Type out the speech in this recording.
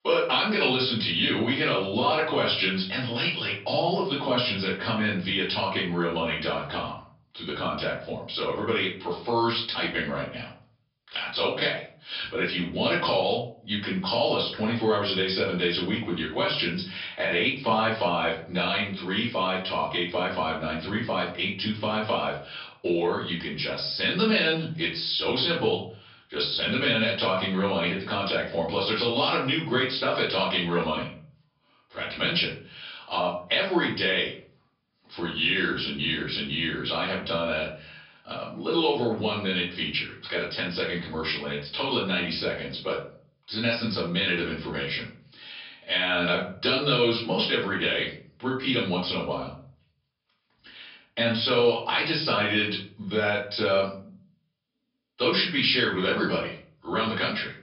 But I'm going to listen to you. We get a lot of questions, and lately all of the questions that come in via talkingrealmoney.com through the contact form. So everybody prefers typing right now. That's okay. But if you want to call, you can call us 24 hours a day, seven days a week with your questions at 855 935 TALK, 855 935 8255. Or you can just send them in. It's so simple. Just send them in at Talking Real Money, hit the contact form. Plus, there's a lot of new great stuff at Talking Real Money. I forgot to mention, um, every day, for years and years and years i have done a, a little over one minute feature it's got a 10 second commercial in it it's total of 90 seconds but it's in essence a minute of information and i've done those most every day repeat them once in a while and so i decided that um, those should be shared with everybody around the country